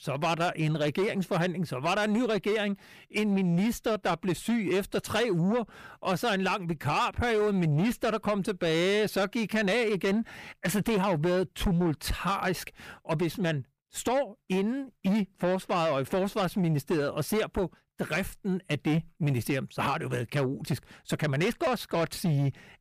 så var der en regeringsforhandling, så var der en ny regering, en minister, der blev syg efter tre uger, og så en lang vikarperiode, en minister, der kom tilbage, så gik han af igen. Altså, det har jo været tumultarisk, og hvis man står inde i forsvaret og i forsvarsministeriet og ser på driften af det ministerium, så har det jo været kaotisk. Så kan man ikke også godt sige,